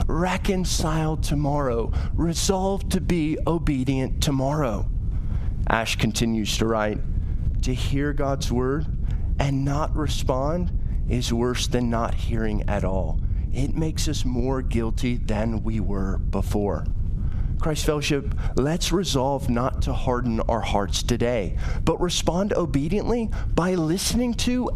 reconcile tomorrow, resolve to be obedient tomorrow. Ash continues to write, to hear God's word and not respond is worse than not hearing at all. It makes us more guilty than we were before. Christ Fellowship, let's resolve not to harden our hearts today, but respond obediently by listening to